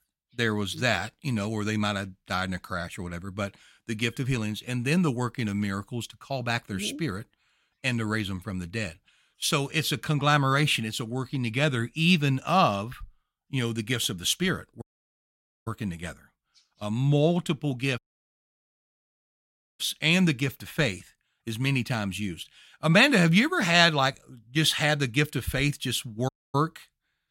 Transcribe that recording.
there was that you know or they might have died in a crash or whatever but the gift of healings and then the working of miracles to call back their spirit and to raise them from the dead so it's a conglomeration it's a working together even of you know the gifts of the spirit working together a uh, multiple gifts and the gift of faith is many times used amanda have you ever had like just had the gift of faith just work